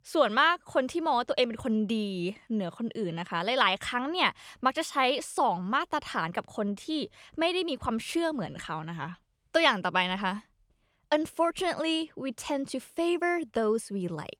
Unfortunately, we tend to favor those we